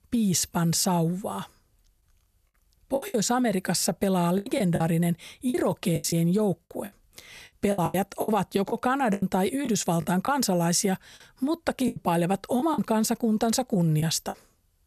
piispan sauvaa. Pohjois-Amerikassa pelaa legendaarinen Irokeesien joukkue. Pelaajat ovat joko Kanadan tai Yhdysvaltain kansalaisia, mutta kilpailevat oman kansakuntansa kunniasta.